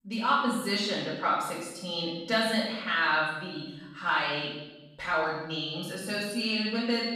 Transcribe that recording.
The opposition to Prop 16 doesn't have the high powered names associated with it,